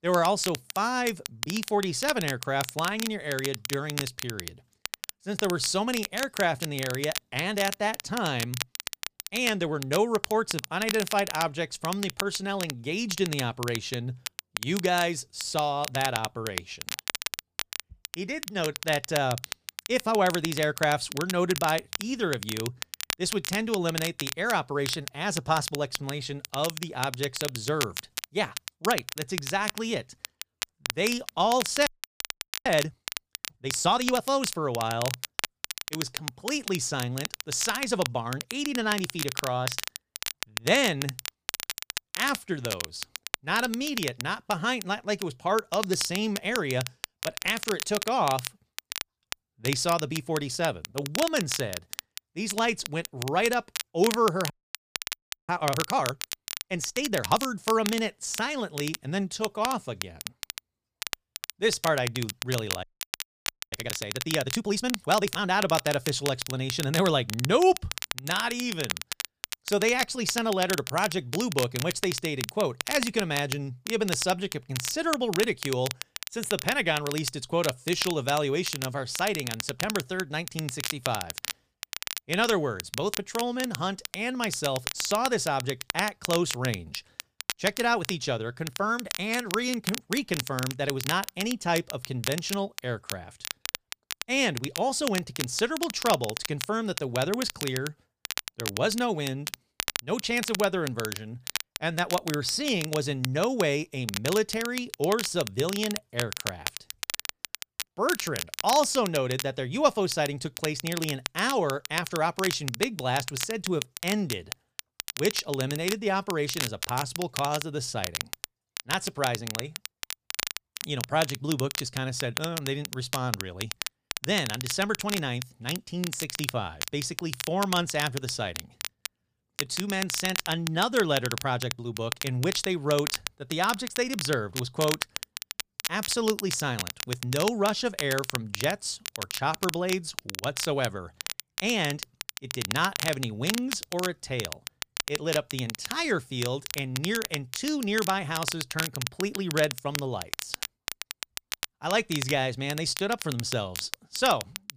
there were also five b47 aircraft flying in your area during this period since there were so many aircraft in the area and at that time and there were no reports of unidentified objects from the personnel engaged in the operation you guys saw that operation he did note that uh, if however these aircrafts were noted by either of you this would tend to eliminate the air operation as a possible explanation of the objects observed. Yeah, right. That's exactly it. They all said they saw the UFOs for a while. It was completely silent, the size of a barn, 80 to 90 feet across. Then, after those, not immediate, not behind, not like it was part of the same area, but after it took off, they saw the B 47. The woman said, these lights went right up over her ho- uh, her car and stayed there hovered for a minute silently and then took off again this part i do really like i gotta say that the, uh, the two policemen well they found out about that official explanation and they were like nope not even so they actually sent a letter to project blue book in which they stated quote as you can imagine we have been the subject of considerable ridicule since the pentagon released its quote official evaluation of our sighting on september third nineteen sixty five in other words, both patrolman Hunt and myself saw this object at close range, checked it out with each other, confirmed and re- reconfirmed that it was not any type of conventional aircraft. And we also went to considerable trouble to confirm that the weather was clear, there was no wind, no chance of weather inversion, and that what we were seeing was in no way a military or civilian aircraft. Bertrand also noted that their UFO sighting took place nearly an hour after Operation Big Blast was said to have ended, which eliminated the operation as a possible cause of the sighting. Not surprisingly, you know, Project Blue Book just kind of said, uh, oh, they didn't respond really. Then on December 29th, 1965, basically four months after the sighting, the two men sent another letter to Project Blue Book in which they wrote that the objects they'd observed was, quote, absolutely silent with no rush of air from jets or chopper blades whatsoever and it did not have any wings or a tail it lit up the entire field and near and two nearby houses turned completely red from the lights i like these guys man they stood up for themselves so